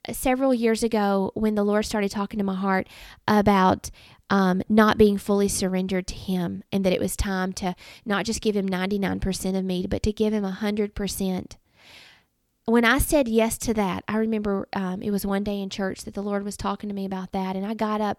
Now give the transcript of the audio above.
several years ago, when the Lord started talking to my heart about um, not being fully surrendered to Him and that it was time to not just give Him 99% of me, but to give Him 100%. When I said yes to that, I remember um, it was one day in church that the Lord was talking to me about that. And I got up